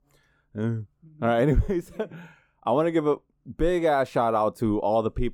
Alright, anyways, I want to give a big ass shout out to all the